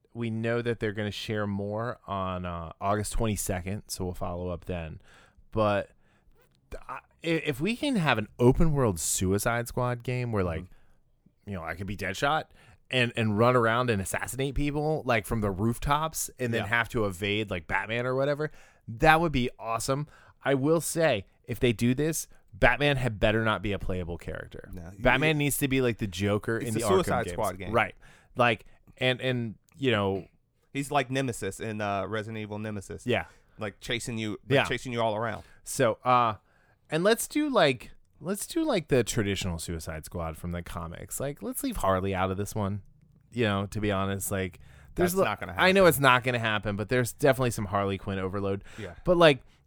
We know that they're going to share more on uh, August 22nd, so we'll follow up then. But th- I, if we can have an open world suicide squad game where mm-hmm. like you know, I could be dead shot and and run around and assassinate people like from the rooftops and then yep. have to evade like Batman or whatever, that would be awesome. I will say if they do this, Batman had better not be a playable character. No, he, Batman he, needs to be like the Joker in the suicide Arkham squad games. game. Right. Like, and, and you know, he's like nemesis in uh resident evil nemesis. Yeah. Like chasing you, like yeah. chasing you all around. So, uh, and let's do like, let's do like the traditional suicide squad from the comics. Like let's leave Harley out of this one, you know, to be honest, like there's l- not going to, I know it's not going to happen, but there's definitely some Harley Quinn overload. Yeah, But like,